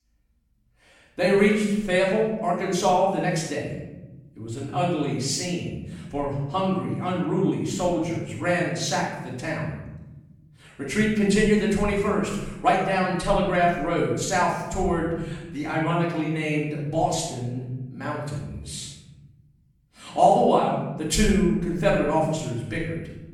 They reached Fayetteville, Arkansas, the next day. It was an ugly scene, for hungry, unruly soldiers ransacked the town. Retreat continued the 21st, right down Telegraph Road, south toward the ironically named Boston Mountains. All the while, the two Confederate officers bickered.